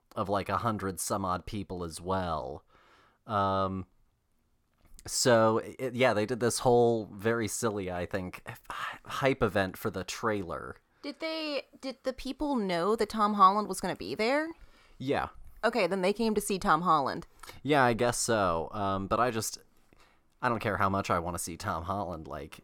of like a hundred some odd people as well. Um so it, yeah they did this whole very silly i think f- hype event for the trailer did they did the people know that tom holland was gonna be there yeah okay then they came to see tom holland yeah i guess so um, but i just i don't care how much i want to see tom holland like